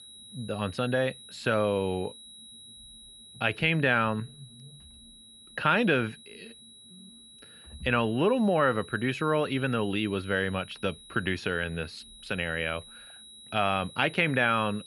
on Sunday. So I came down kind of in a little more of a producer role, even though Lee was very much the producer in this scenario. Um, I came down